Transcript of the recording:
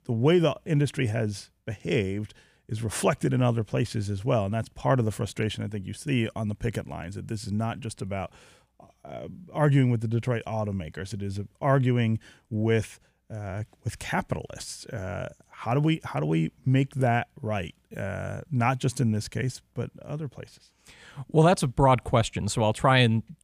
the way the industry has behaved is reflected in other places as well, and that's part of the frustration I think you see on the picket lines. That this is not just about uh, arguing with the Detroit automakers; it is arguing with, uh, with capitalists. Uh, how do we how do we make that right? Uh, not just in this case, but other places. Well, that's a broad question, so I'll try and